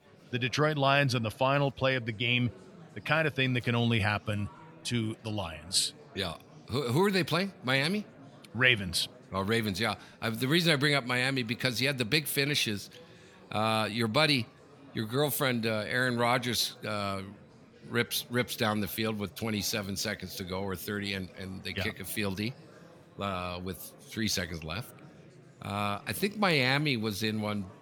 the Detroit Lions on the final play of the game. The kind of thing that can only happen to the Lions. Yeah. Who who are they playing? Miami? Ravens. Oh, Ravens, yeah. I, the reason I bring up Miami because he had the big finishes. Uh, your buddy your girlfriend uh, aaron rogers uh, rips rips down the field with 27 seconds to go or 30 and, and they yeah. kick a fieldie uh with three seconds left uh, i think miami was in one